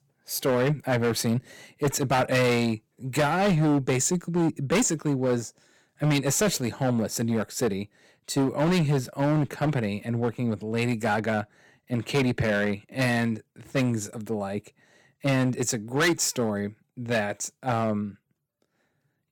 story I've ever seen. It's about a. Guy who basically basically was, I mean, essentially homeless in New York City to owning his own company and working with Lady Gaga and Katy Perry and things of the like, and it's a great story that, um,